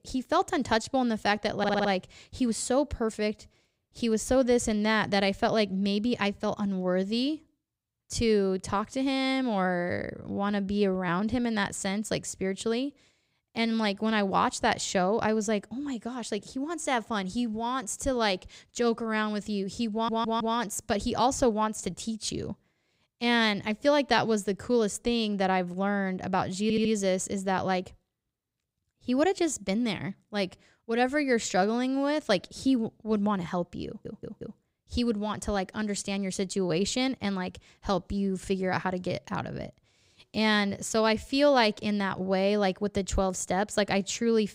he felt untouchable in the fact that, like, he was so perfect. He was so this and that that I felt like maybe I felt unworthy to talk to him or want to be around him in that sense, like spiritually. And like, when I watched that show, I was like, oh my gosh, like, he wants to have fun. He wants to, like, joke around with you. He wants, but he also wants to teach you. And I feel like that was the coolest thing that I've learned about Jesus is that, like, he would have just been there. Like, whatever you're struggling with, like, he w- would want to help you. He would want to, like, understand your situation and, like, help you figure out how to get out of it. And so I feel like, in that way, like, with the 12 steps, like, I truly